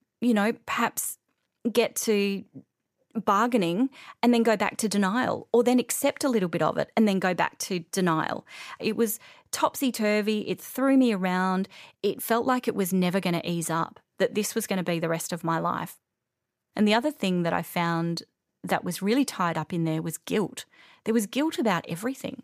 you know, perhaps get to bargaining and then go back to denial, or then accept a little bit of it and then go back to denial. It was topsy turvy. It threw me around. It felt like it was never going to ease up, that this was going to be the rest of my life. And the other thing that I found that was really tied up in there was guilt. There was guilt about everything.